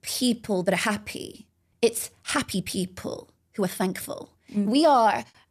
people that are happy. It's happy people who are thankful. Mm. We are